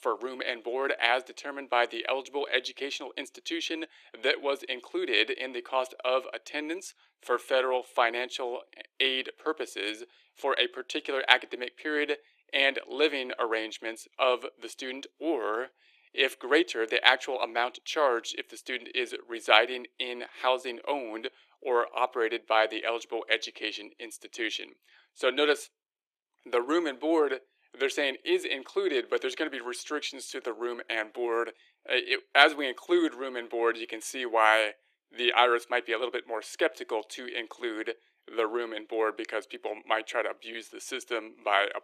for room and board as determined by the eligible educational institution that was included in the cost of attendance for federal financial aid purposes for a particular academic period and living arrangements of the student, or if greater, the actual amount charged if the student is residing in housing owned. Or operated by the eligible education institution. So notice the room and board they're saying is included, but there's going to be restrictions to the room and board. It, as we include room and board, you can see why the IRS might be a little bit more skeptical to include the room and board because people might try to abuse the system by